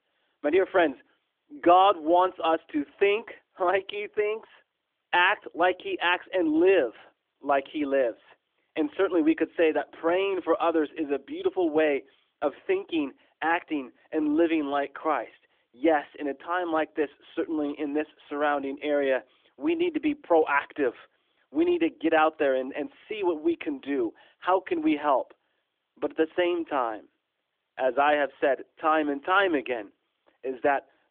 My dear friends, God wants us to think like He thinks, act like He acts, and live like He lives. And certainly we could say that praying for others is a beautiful way of thinking, acting, and living like Christ. Yes, in a time like this, certainly in this surrounding area, we need to be proactive. We need to get out there and, and see what we can do. How can we help? But at the same time, as I have said time and time again, is that